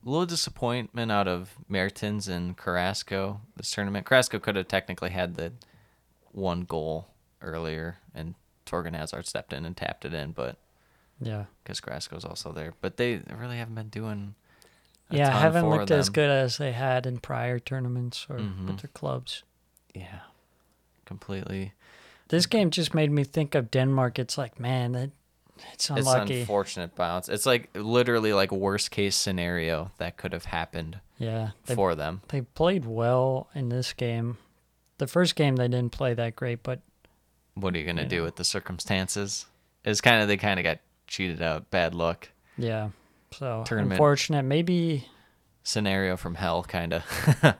a little disappointment out of Mertens and Carrasco this tournament. Carrasco could have technically had the one goal earlier and Torgan Hazard stepped in and tapped it in, but yeah. Cuz Carrasco's also there, but they really haven't been doing a yeah, I haven't looked them. as good as they had in prior tournaments or mm-hmm. with their clubs. Yeah, completely. This game just made me think of Denmark. It's like, man, that it, it's unlucky. It's unfortunate bounce. It's like literally like worst case scenario that could have happened. Yeah, they, for them, they played well in this game. The first game they didn't play that great, but what are you gonna you do know. with the circumstances? It's kind of they kind of got cheated out bad luck. Yeah. So tournament unfortunate maybe scenario from hell kind of